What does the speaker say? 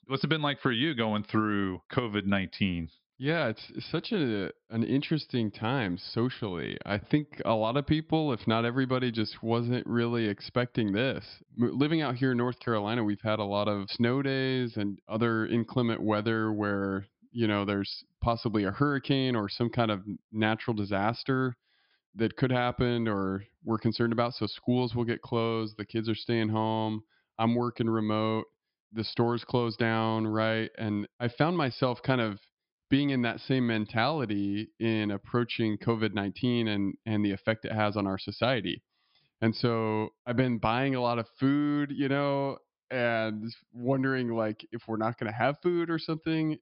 what's it been like for you going through covid-19 yeah it's such a, an interesting time socially i think a lot of people if not everybody just wasn't really expecting this living out here in north carolina we've had a lot of snow days and other inclement weather where you know there's possibly a hurricane or some kind of natural disaster that could happen, or we're concerned about. So schools will get closed. The kids are staying home. I'm working remote. The stores closed down, right? And I found myself kind of being in that same mentality in approaching COVID-19 and and the effect it has on our society. And so I've been buying a lot of food, you know, and wondering like if we're not going to have food or something.